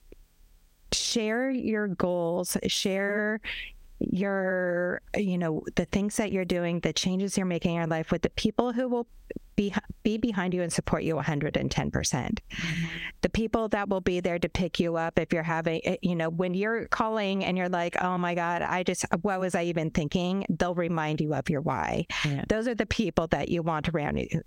share your goals, share your you know the things that you're doing, the changes you're making in your life with the people who will be, be behind you and support you 110%. Mm-hmm. The people that will be there to pick you up if you're having, you know, when you're calling and you're like, oh my God, I just, what was I even thinking? They'll remind you of your why. Yeah. Those are the people that you want around you,